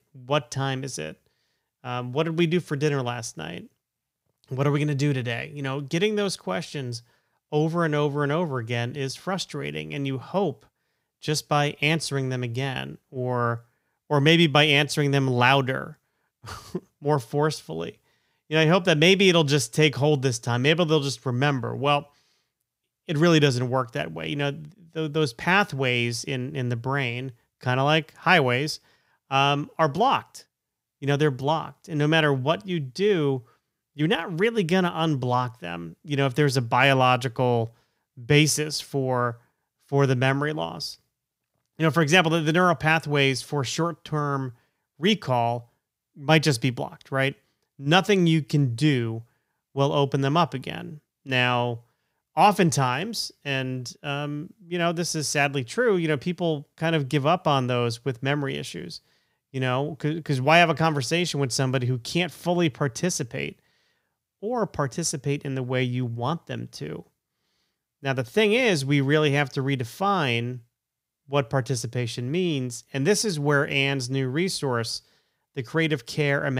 what time is it um, what did we do for dinner last night what are we going to do today you know getting those questions over and over and over again is frustrating and you hope just by answering them again or or maybe by answering them louder more forcefully you know i hope that maybe it'll just take hold this time maybe they'll just remember well it really doesn't work that way you know those pathways in, in the brain kind of like highways um, are blocked you know they're blocked and no matter what you do you're not really going to unblock them you know if there's a biological basis for for the memory loss you know for example the, the neural pathways for short-term recall might just be blocked right nothing you can do will open them up again now oftentimes and um, you know this is sadly true you know people kind of give up on those with memory issues you know because why have a conversation with somebody who can't fully participate or participate in the way you want them to now the thing is we really have to redefine what participation means and this is where anne's new resource the creative care